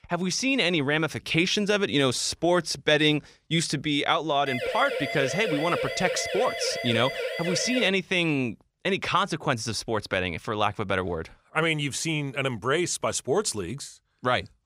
Have we seen any ramifications of it? You know, sports betting used to be outlawed in part because, hey, we want to protect sports. You know, have we seen anything, any consequences of sports betting, for lack of a better word? I mean, you've seen an embrace by sports leagues. Right.